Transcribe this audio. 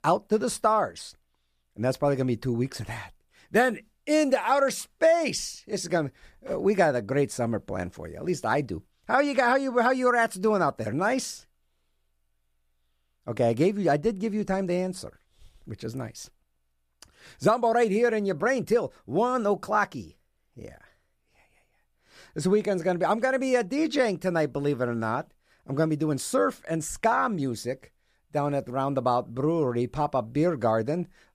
out to the stars, and that's probably going to be two weeks of that. Then into outer space. This is going. Uh, we got a great summer plan for you. At least I do. How you got? How you? How your rats doing out there? Nice. Okay, I gave you. I did give you time to answer, which is nice. Zombo right here in your brain till one o'clocky. Yeah this weekend's gonna be i'm gonna be a djing tonight believe it or not i'm gonna be doing surf and ska music down at the roundabout brewery pop up beer garden